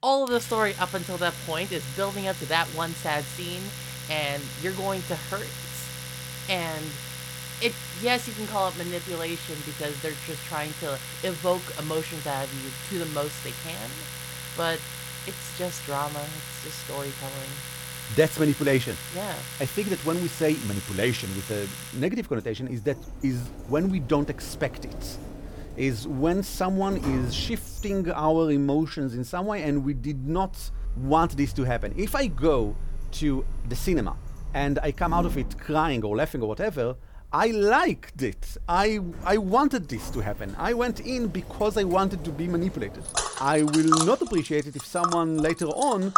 all of the story up until that point is building up to that one sad scene, and you're going to hurt and. It yes, you can call it manipulation because they're just trying to evoke emotions out of you to the most they can, but it's just drama, it's just storytelling. That's manipulation. Yeah. I think that when we say manipulation with a negative connotation is that is when we don't expect it. Is when someone is shifting our emotions in some way and we did not want this to happen. If I go to the cinema and I come out of it crying or laughing or whatever, I liked it. I I wanted this to happen. I went in because I wanted to be manipulated. I will not appreciate it if someone later on